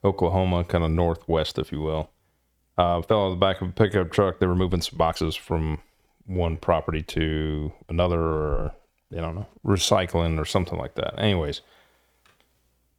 Oklahoma, kind of northwest, if you will. Uh, fell out of the back of a pickup truck. They were moving some boxes from one property to another. or You know, recycling or something like that. Anyways,